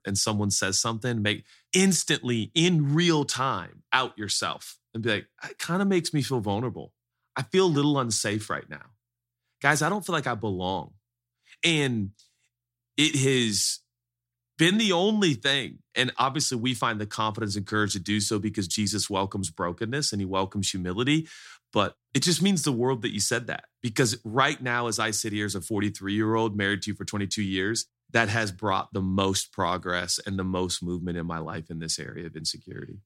and someone says something make instantly in real time out yourself and be like it kind of makes me feel vulnerable i feel a little unsafe right now guys i don't feel like i belong and it is been the only thing and obviously we find the confidence and courage to do so because Jesus welcomes brokenness and he welcomes humility but it just means the world that you said that because right now as I sit here as a 43 year old married to you for 22 years that has brought the most progress and the most movement in my life in this area of insecurity